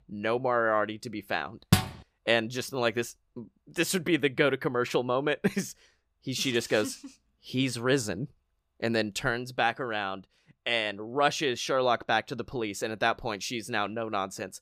no Moriarty to be found. And just like this this would be the go-to commercial moment. he she just goes, "He's risen." And then turns back around and rushes Sherlock back to the police and at that point she's now no nonsense.